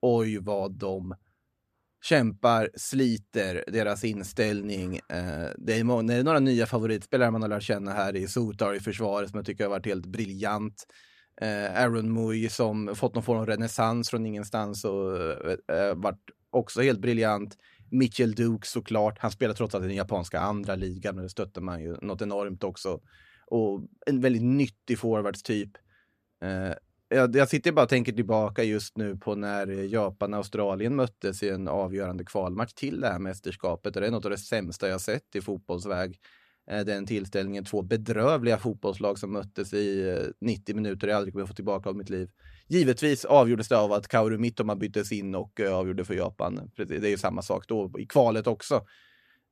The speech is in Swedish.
oj vad de kämpar, sliter, deras inställning. Uh, det är, må- är det några nya favoritspelare man har lärt känna här i Sotari försvaret som jag tycker har varit helt briljant. Uh, Aaron Mui som fått någon form av renässans från ingenstans och uh, uh, varit också helt briljant. Mitchell Duke såklart. Han spelar trots allt i den japanska andra ligan och det stöttar man ju något enormt också. Och en väldigt nyttig forwardstyp. Jag sitter bara och tänker tillbaka just nu på när Japan och Australien möttes i en avgörande kvalmatch till det här mästerskapet. Det är något av det sämsta jag sett i fotbollsväg. Den tillställningen, två bedrövliga fotbollslag som möttes i 90 minuter, det kommer jag aldrig kommer att få tillbaka av mitt liv. Givetvis avgjordes det av att Kauru har byttes in och avgjordes för Japan. Det är ju samma sak då i kvalet också.